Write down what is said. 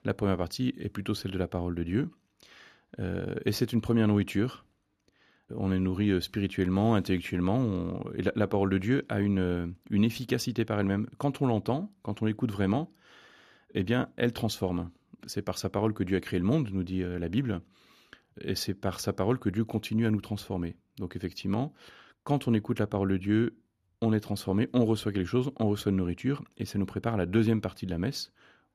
la première partie est plutôt celle de la parole de Dieu. Euh, et c'est une première nourriture. On est nourri spirituellement, intellectuellement. On... Et la parole de Dieu a une, une efficacité par elle-même. Quand on l'entend, quand on l'écoute vraiment, eh bien, elle transforme. C'est par sa parole que Dieu a créé le monde, nous dit la Bible. Et c'est par sa parole que Dieu continue à nous transformer. Donc effectivement, quand on écoute la parole de Dieu, on est transformé, on reçoit quelque chose, on reçoit une nourriture. Et ça nous prépare à la deuxième partie de la messe.